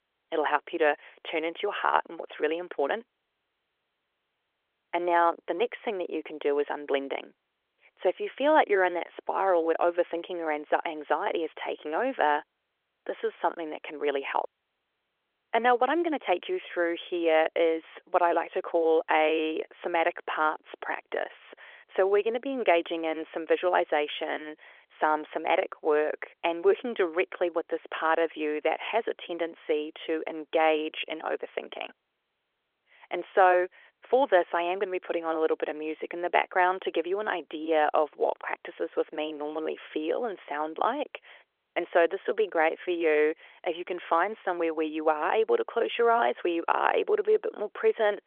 It'll help you to turn into your heart and what's really important. And now, the next thing that you can do is unblending. So, if you feel like you're in that spiral where overthinking or anxiety is taking over, this is something that can really help. And now, what I'm going to take you through here is what I like to call a somatic parts practice. So, we're going to be engaging in some visualization, some somatic work, and working directly with this part of you that has a tendency to engage in overthinking. And so, for this, I am going to be putting on a little bit of music in the background to give you an idea of what practices with me normally feel and sound like. And so, this will be great for you if you can find somewhere where you are able to close your eyes, where you are able to be a bit more present,